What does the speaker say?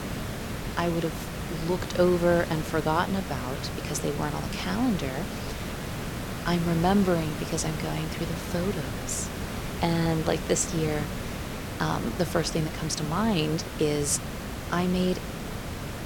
I would have looked over and forgotten about because they weren't on the calendar, I'm remembering because I'm going through the photos. And like this year, um, the first thing that comes to mind is I made